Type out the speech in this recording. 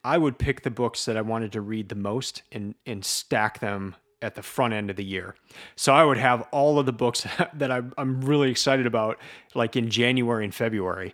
I would pick the books that I wanted to read the most and, and stack them at the front end of the year. So I would have all of the books that I, I'm really excited about, like in January and February.